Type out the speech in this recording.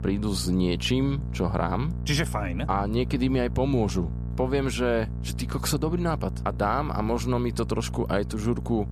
prídu s niečím, čo hrám. Čiže fajn. A niekedy mi aj pomôžu poviem, že, že ty kokso dobrý nápad a dám a možno mi to trošku aj tú žurku